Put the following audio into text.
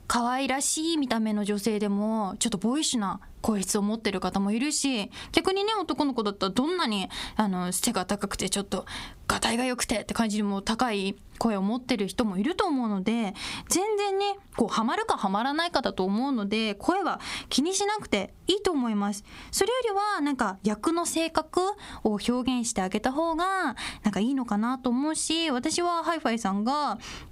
可愛らしい見た目の女性でもちょっとボイシュな声質を持ってる方もいるし逆にね男の子だったらどんなにあの背が高くてちょっとガタイが良くてって感じにも高い声を持ってる人もいると思うので、全然ね、こう、ハマるかハマらないかだと思うので、声は気にしなくていいと思います。それよりは、なんか、役の性格を表現してあげた方が、なんかいいのかなと思うし、私はハイファイさんが